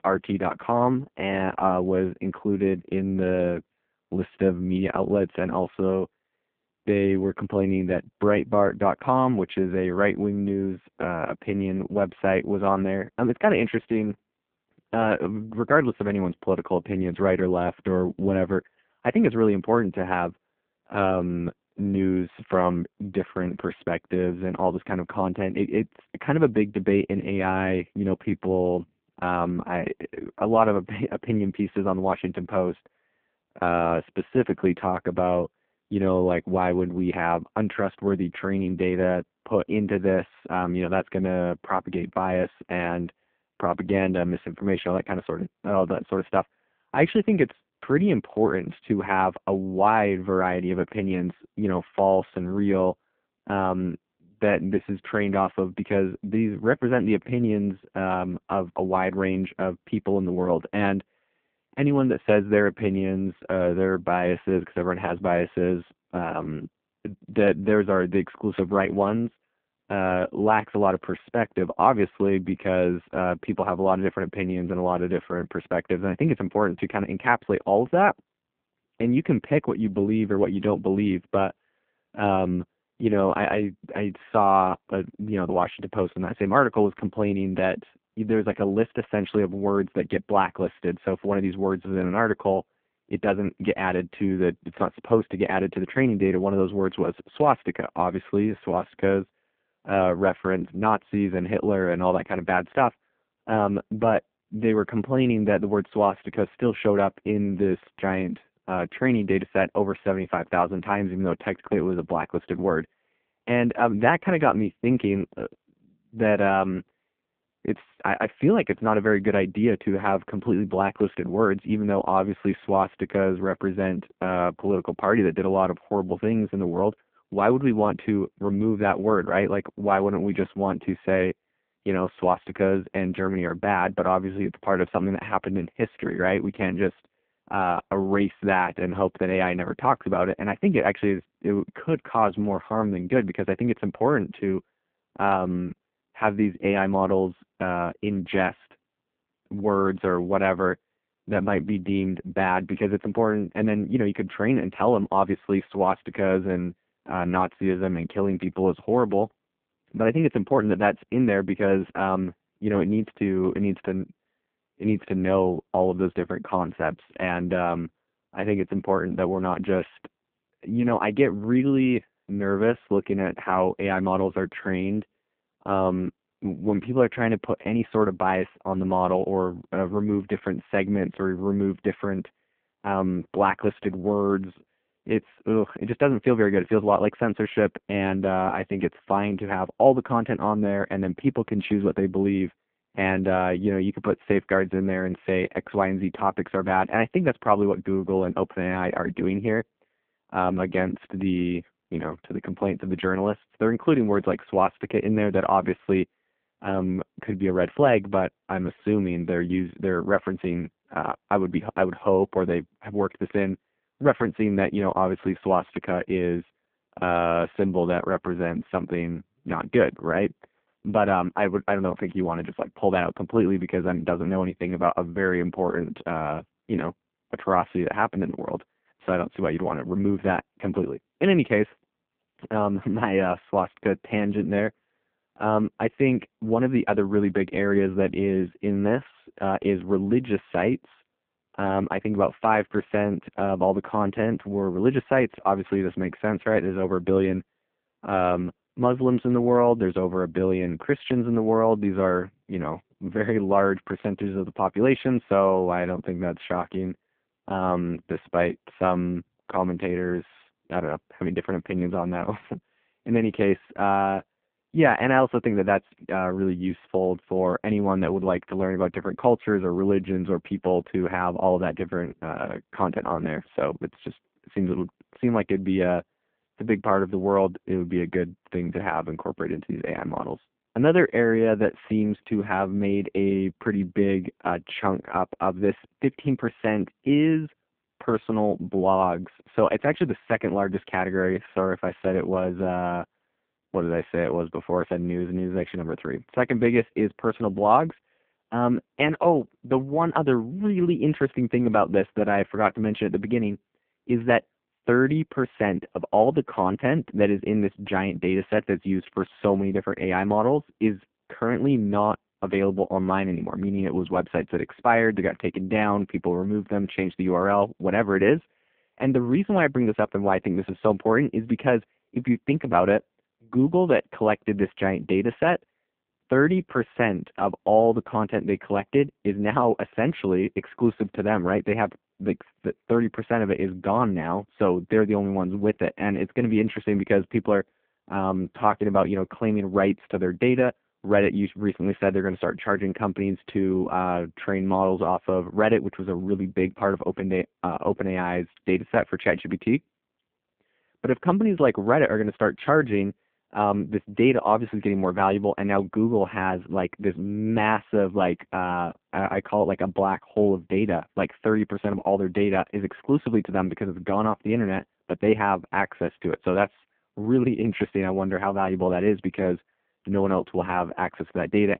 RT.com uh, was included in the list of media outlets and also. They were complaining that Breitbart.com, which is a right wing news uh, opinion website, was on there. Um, it's kind of interesting, uh, regardless of anyone's political opinions, right or left or whatever. I think it's really important to have um, news from different perspectives and all this kind of content. It, it's kind of a big debate in AI. You know, people, um, I, a lot of op- opinion pieces on the Washington Post uh, specifically talk about you know like why would we have untrustworthy training data put into this um, you know that's going to propagate bias and propaganda misinformation all that kind of sort of all that sort of stuff i actually think it's pretty important to have a wide variety of opinions you know false and real um, that this is trained off of because these represent the opinions um, of a wide range of people in the world and Anyone that says their opinions, uh, their biases, because everyone has biases, um, that theirs are the exclusive right ones, uh, lacks a lot of perspective, obviously, because uh, people have a lot of different opinions and a lot of different perspectives. And I think it's important to kind of encapsulate all of that. And you can pick what you believe or what you don't believe. But, um, you know, I, I, I saw, a, you know, the Washington Post in that same article was complaining that there's like a list essentially of words that get blacklisted so if one of these words is in an article it doesn't get added to the it's not supposed to get added to the training data one of those words was swastika obviously swastika's uh, reference nazis and hitler and all that kind of bad stuff um, but they were complaining that the word swastika still showed up in this giant uh, training data set over 75000 times even though technically it was a blacklisted word and um, that kind of got me thinking that um, it's. I feel like it's not a very good idea to have completely blacklisted words, even though obviously swastikas represent a political party that did a lot of horrible things in the world. Why would we want to remove that word, right? Like, why wouldn't we just want to say, you know, swastikas and Germany are bad, but obviously it's part of something that happened in history, right? We can't just uh, erase that and hope that AI never talks about it. And I think it actually is. It could cause more harm than good because I think it's important to. Um, have these AI models uh, ingest words or whatever that might be deemed bad because it's important and then you know you could train and tell them obviously swastikas and uh, Nazism and killing people is horrible. But I think it's important that that's in there because um, you know it needs to it needs to it needs to know all of those different concepts. and um, I think it's important that we're not just, you know, I get really nervous looking at how AI models are trained. Um, when people are trying to put any sort of bias on the model or uh, remove different segments or remove different um, blacklisted words, it's ugh, it just doesn't feel very good. It feels a lot like censorship, and uh, I think it's fine to have all the content on there, and then people can choose what they believe. And uh, you know, you could put safeguards in there and say X, Y, and Z topics are bad. And I think that's probably what Google and OpenAI are doing here um, against the. You know, to the complaints of the journalists, they're including words like swastika in there that obviously um, could be a red flag. But I'm assuming they're use they're referencing. Uh, I would be, I would hope, or they have worked this in, referencing that you know, obviously swastika is a symbol that represents something not good, right? But um, I would, I don't think you want to just like pull that out completely because then it doesn't know anything about a very important, uh, you know, atrocity that happened in the world so i don't see why you'd want to remove that completely in any case um, my uh, swastika tangent there um, i think one of the other really big areas that is in this uh, is religious sites um, i think about 5% of all the content were religious sites obviously this makes sense right there's over a billion um, muslims in the world there's over a billion christians in the world these are you know very large percentages of the population so i don't think that's shocking um despite some commentators i don't know having different opinions on that one. in any case uh yeah and i also think that that's uh really useful for anyone that would like to learn about different cultures or religions or people to have all of that different uh content on there so it's just it seems it would seem like it'd be a it's a big part of the world it would be a good thing to have incorporated into these ai models Another area that seems to have made a pretty big uh, chunk up of this fifteen percent is personal blogs. So it's actually the second largest category. Sorry if I said it was. uh, What did I say it was before? I said news. News is actually number three. Second biggest is personal blogs. Um, And oh, the one other really interesting thing about this that I forgot to mention at the beginning is that. 30% 30% of all the content that is in this giant data set that's used for so many different AI models is currently not available online anymore. Meaning it was websites that expired, they got taken down, people removed them, changed the URL, whatever it is. And the reason why I bring this up and why I think this is so important is because if you think about it, Google that collected this giant data set, 30% of all the content they collected is now essentially exclusive to them, right? They have like 30% of it is gone now. So they're the only ones with it. And it's going to be interesting because people are um, talking about, you know, claiming rights to their data. Reddit recently said they're going to start charging companies to uh, train models off of Reddit, which was a really big part of Open Day, uh, OpenAI's data set for ChatGPT. But if companies like Reddit are going to start charging, um, this data obviously is getting more valuable, and now Google has like this massive, like uh, I-, I call it like a black hole of data. Like 30% of all their data is exclusively to them because it's gone off the internet, but they have access to it. So that's really interesting. I wonder how valuable that is because no one else will have access to that data.